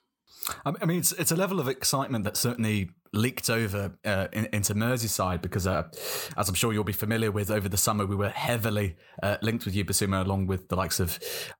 I mean, it's, it's a level of excitement that certainly leaked over uh, in, into Merseyside because, uh, as I'm sure you'll be familiar with, over the summer, we were heavily uh, linked with Yubisuma along with the likes of